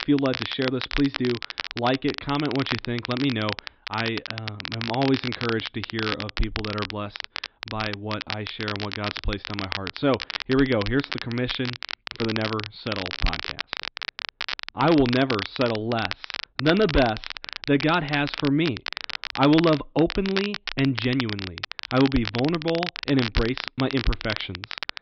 feel led to share this, please do like it, comment what you think, let me know. I um, am always encouraged to hear of people that are blessed by what I share and what God's placed on my heart. So here we go. Here's the commission for the Never Settle podcast I will never settle less than the best that God has for me. I will love openly and genuinely, I will be vulnerable and embrace my imperfections.